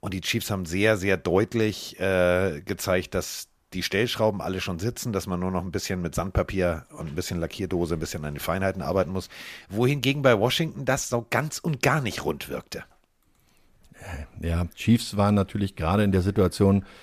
und die Chiefs haben sehr, sehr deutlich äh, gezeigt, dass die Stellschrauben alle schon sitzen, dass man nur noch ein bisschen mit Sandpapier und ein bisschen Lackierdose, ein bisschen an den Feinheiten arbeiten muss. Wohingegen bei Washington das so ganz und gar nicht rund wirkte. Ja, Chiefs waren natürlich gerade in der Situation